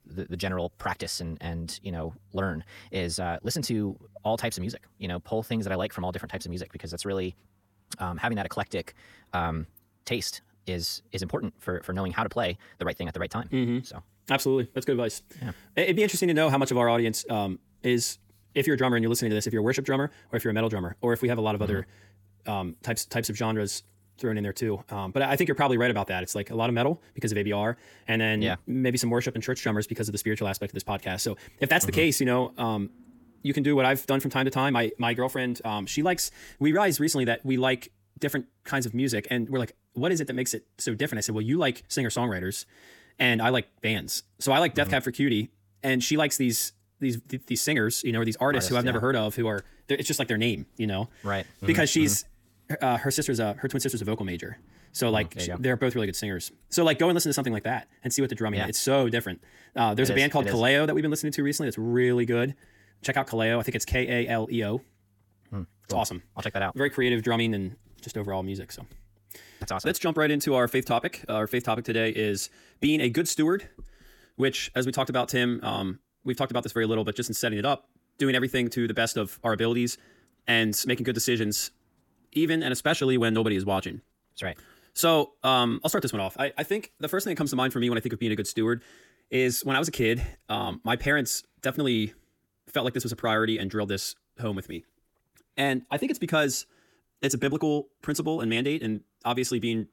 the general practice and, and you know learn is uh, listen to all types of music you know pull things that I like from all different types of music because that's really um, having that eclectic um, taste is is important for for knowing how to play the right thing at the right time mm-hmm so Absolutely. That's good advice. Yeah. It'd be interesting to know how much of our audience um, is, if you're a drummer and you're listening to this, if you're a worship drummer or if you're a metal drummer or if we have a lot of other mm-hmm. um, types types of genres thrown in there too. Um, but I think you're probably right about that. It's like a lot of metal because of ABR and then yeah. maybe some worship and church drummers because of the spiritual aspect of this podcast. So if that's mm-hmm. the case, you know, um, you can do what I've done from time to time. My my girlfriend, um, she likes. We realized recently that we like different kinds of music, and we're like, "What is it that makes it so different?" I said, "Well, you like singer songwriters, and I like bands. So I like mm-hmm. Death Cab for Cutie, and she likes these these th- these singers. You know, or these artists, artists who I've yeah. never heard of. Who are it's just like their name, you know, right? Mm-hmm, because she's mm-hmm. Uh, her sister's a, her twin sister's a vocal major, so like mm, she, they're both really good singers. So like, go and listen to something like that and see what the drumming. Yeah. is. It's so different. Uh, there's it a band is. called it Kaleo is. that we've been listening to recently. That's really good. Check out Kaleo. I think it's K A L E O. Mm, it's cool. awesome. I'll check that out. Very creative drumming and just overall music. So. That's awesome. Let's jump right into our faith topic. Uh, our faith topic today is being a good steward, which, as we talked about, Tim, um, we've talked about this very little, but just in setting it up, doing everything to the best of our abilities and making good decisions, even and especially when nobody is watching. That's right. So, um, I'll start this one off. I, I think the first thing that comes to mind for me when I think of being a good steward is when I was a kid, um, my parents definitely felt like this was a priority and drilled this home with me. And I think it's because it's a biblical principle and mandate. And obviously, being